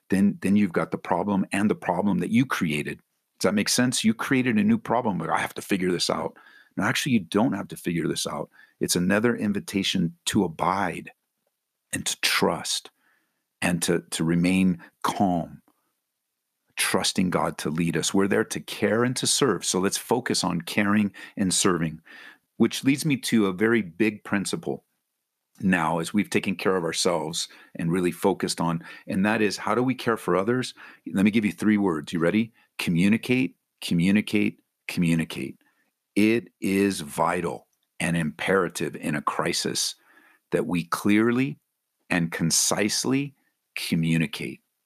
then, then you've got the problem and the problem that you created. Does that make sense? You created a new problem where I have to figure this out. Now actually, you don't have to figure this out. It's another invitation to abide and to trust and to, to remain calm, trusting God to lead us. We're there to care and to serve. So let's focus on caring and serving, which leads me to a very big principle. Now, as we've taken care of ourselves and really focused on, and that is how do we care for others? Let me give you three words. You ready? Communicate, communicate, communicate. It is vital and imperative in a crisis that we clearly and concisely communicate.